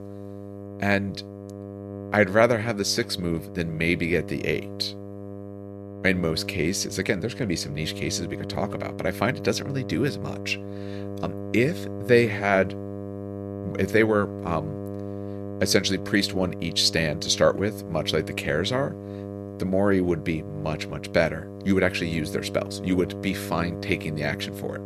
and I'd rather have the six move than maybe get the eight. In most cases, again, there's going to be some niche cases we could talk about, but I find it doesn't really do as much. Um, if they had, if they were um, essentially priest one each stand to start with, much like the cares are. The Mori would be much, much better. You would actually use their spells. You would be fine taking the action for it.